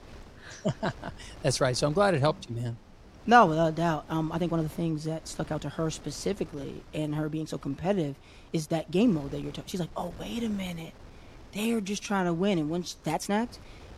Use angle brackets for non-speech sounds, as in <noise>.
<laughs> that's right so i'm glad it helped you man no without a doubt um, i think one of the things that stuck out to her specifically and her being so competitive is that game mode that you're talking she's like oh wait a minute they are just trying to win and once that snapped